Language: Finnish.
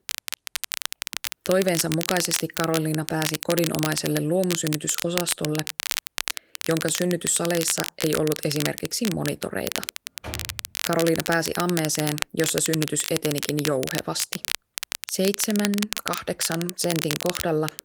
Toiveensa mukaisesti Karolina pääsi kodinomaiselle luomusynnytysosastolle, jonka synnytyssaleissa ei ollut esimerkiksi monitoreita. Karolina pääsi ammeeseen, jossa synnytys etenikin jouhevasti. Seitsemän, kahdeksan sentin kohdalla